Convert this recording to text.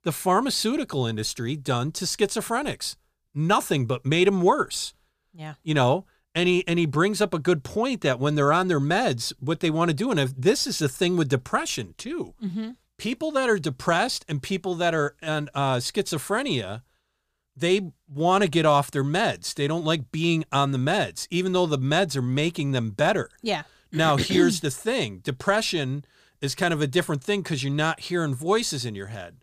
the pharmaceutical industry done to schizophrenics nothing but made them worse yeah you know and he, and he brings up a good point that when they're on their meds what they want to do and if this is a thing with depression too mm-hmm. people that are depressed and people that are on uh, schizophrenia they want to get off their meds they don't like being on the meds even though the meds are making them better yeah now here's the thing depression is kind of a different thing because you're not hearing voices in your head